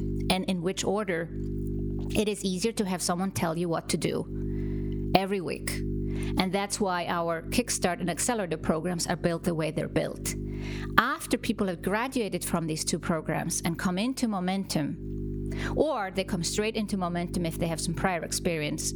and in which order, it is easier to have someone tell you what to do every week. And that's why our Kickstart and Accelerator programs are built the way they're built. After people have graduated from these two programs and come into Momentum, or they come straight into momentum if they have some prior experience.